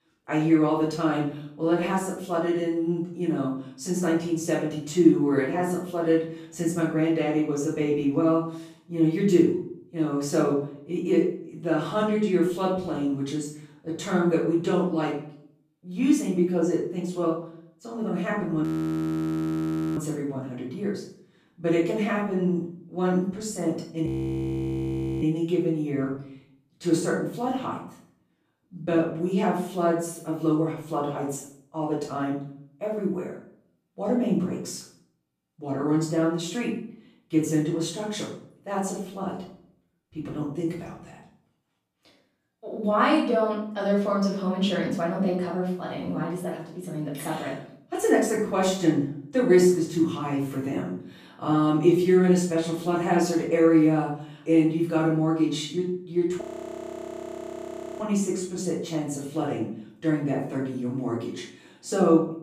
I hear all the time, "Well, it hasn't flooded in, you know, since 1972, or it hasn't flooded since my granddaddy was a baby." Well, you know, you're due. You know, so it, it, the 100-year floodplain, which is a term that we don't like using because it thinks, "Well, it's only going to happen once every 100 years," but it can happen 1% in any given year to a certain flood height but we have floods of lower flood heights all the time everywhere water main breaks water runs down the street gets into a structure that's a flood people don't think about that. why don't other forms of home insurance why don't they cover flooding why does that have to be something that's separate that's an excellent question. The risk is too high for them. Um, if you're in a special flood hazard area and you've got a mortgage, you're 26 percent chance of flooding during that 30 year mortgage. So